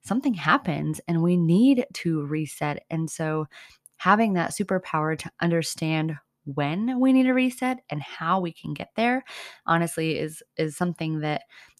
something happens and we need to reset. And so, having that superpower to understand when we need a reset and how we can get there honestly is is something that